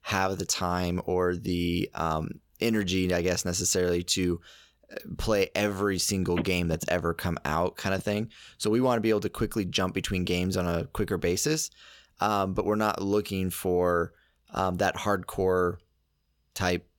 have the time or the um, energy I guess necessarily to play every single game that's ever come out kind of thing. So we want to be able to quickly jump between games on a quicker basis um, but we're not looking for um, that hardcore type